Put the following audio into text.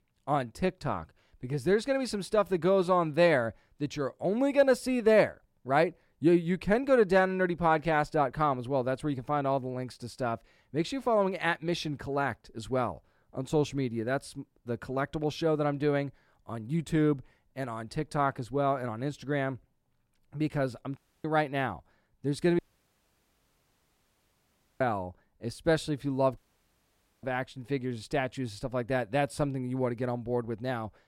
on TikTok, because there's going to be some stuff that goes on there that you're only going to see there, right? You you can go to downandnerdypodcast.com as well. That's where you can find all the links to stuff. Make sure you're following at Mission Collect as well on social media. That's the Collectible Show that I'm doing on YouTube and on TikTok as well and on Instagram, because I'm you right now, there's going to be well, especially if you love love action figures, statues, and stuff like that, that's something you want to get on board with now